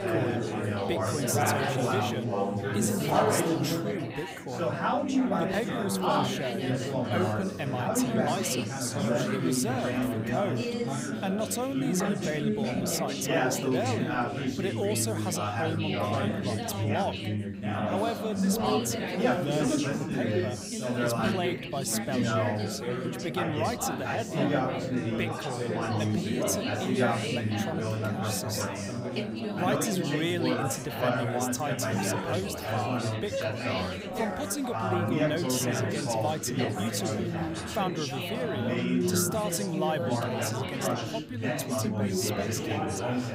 Bitcoin Satoshi Vision, is in fact the true Bitcoin. The paper was first shared under an open MIT license, usually reserved for code, and not only is it available on the sites I listed earlier, but it also has a home on Craig Wright's blog. However, this particular version of the paper is plagued by spelling errors, which begin right at the headline Bitcoin, a peer to ear electronic cash system. Wright is really into defending his title of supposed father of Bitcoin from putting up legal notices against Vitalik Buterin, founder of Ethereum. To starting libel cases against a popular Twitter based space cat